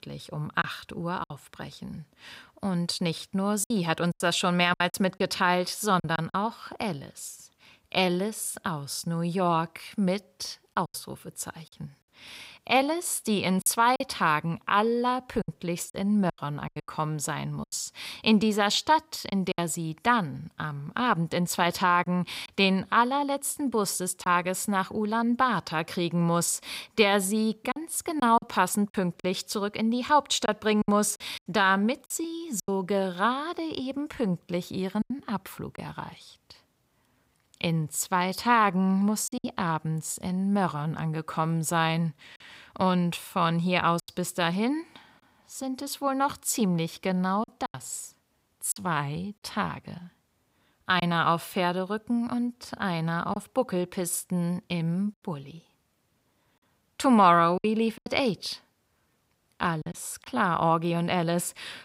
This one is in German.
um 8 Uhr aufbrechen. Und nicht nur sie hat uns das schon mehrmals mitgeteilt, sondern auch Alice. Alice aus New York mit. Ausrufezeichen. Alice, die in zwei Tagen allerpünktlichst in Mörrern angekommen sein muss. In dieser Stadt, in der sie dann am Abend in zwei Tagen den allerletzten Bus des Tages nach Bata kriegen muss, der sie ganz genau passend pünktlich zurück in die Hauptstadt bringen muss, damit sie so gerade eben pünktlich ihren Abflug erreicht. In zwei Tagen muss sie abends in Mörren angekommen sein, und von hier aus bis dahin sind es wohl noch ziemlich genau das zwei Tage einer auf Pferderücken und einer auf Buckelpisten im Bulli. Tomorrow we leave at eight Alles klar, Orgy und Alice,